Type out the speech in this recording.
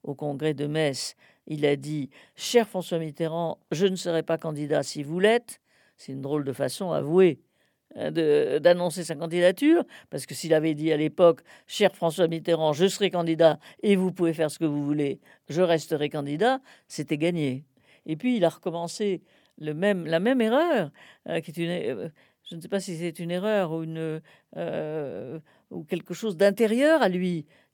au Congrès de Metz, il a dit, cher François Mitterrand, je ne serai pas candidat si vous l'êtes. C'est une drôle de façon avouée d'annoncer sa candidature, parce que s'il avait dit à l'époque, cher François Mitterrand, je serai candidat et vous pouvez faire ce que vous voulez, je resterai candidat, c'était gagné. Et puis il a recommencé le même, la même erreur, euh, qui est une, euh, je ne sais pas si c'est une erreur ou, une, euh, ou quelque chose d'intérieur à lui